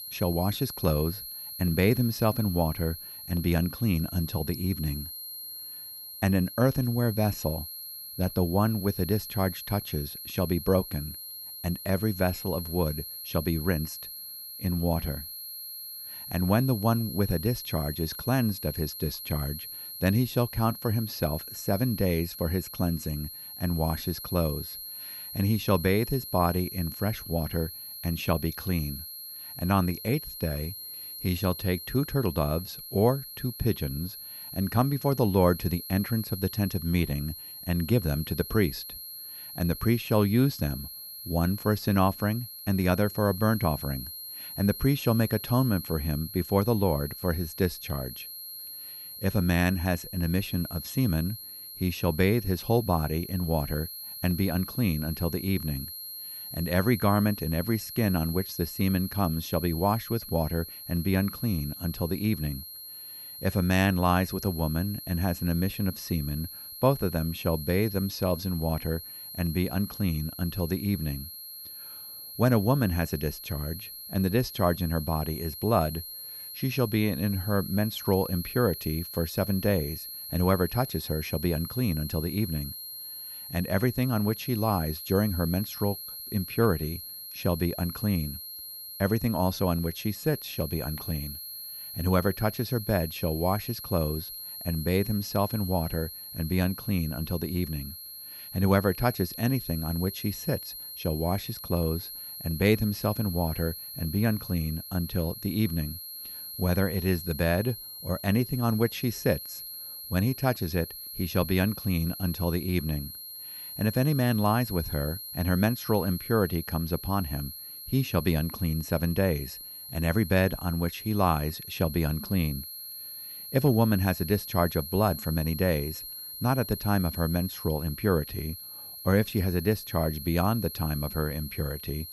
shall wash his clothes and bathe himself in water and be unclean until the evening. And an earthenware vessel that the one with a discharge touches shall be broken, and every vessel of wood shall be rinsed in water. And when the one with a discharge is cleansed of his discharge, then he shall count for himself seven days for his cleansing, and wash his clothes, and he shall bathe his body in fresh water, and shall be clean. And on the eighth day, he shall take two turtle doves, or two pigeons, and come before the Lord to the entrance of the tent of meeting, and give them to the priest; and the priest shall use them, one for a sin offering, and the other for a burnt offering; and the priest shall make atonement for him before the Lord for his discharge. If a man has an emission of semen, he shall bathe his whole body in water, and be unclean until the evening. And every garment and every skin on which the semen comes shall be washed with water and be unclean until the evening. If a man lies with a woman and has an emission of semen, both of them shall bathe themselves in water and be unclean until the evening. When a woman has a discharge, and the discharge in her body is blood, she shall be in her menstrual impurity for seven days, and whoever touches her shall be unclean until the evening. And everything on which she lies during her menstrual Impurity shall be unclean, everything also on which she sits shall be unclean, and whoever touches her bed shall wash his clothes, and bathe himself in water, and be unclean until the evening, and whoever touches anything on which she sits shall wash his clothes, and bathe himself in water, and be unclean until the evening, whether it is the bed, or anything on which she sits, when he touches it, he shall be unclean until the evening. And if any man lies with her, and her menstrual impurity comes upon him, he shall be unclean seven days, and every bed on which he lies shall be unclean. If a woman has a discharge of blood for many days, not at the time of her menstrual impurity, or if she has a discharge beyond the time of her impurity,